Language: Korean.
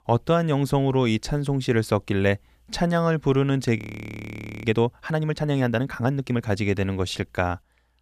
어떠한 영성으로 이 찬송시를 썼길래 찬양을 부르는 제게도 하나님을 찬양해야 한다는 강한 느낌을 가지게 되는 것일까